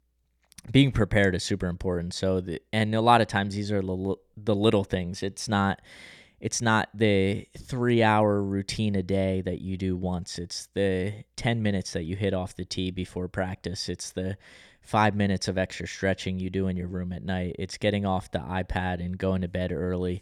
being prepared is super important so the and a lot of times these are the little, the little things it's not it's not the three hour routine a day that you do once it's the 10 minutes that you hit off the tee before practice it's the five minutes of extra stretching you do in your room at night it's getting off the ipad and going to bed early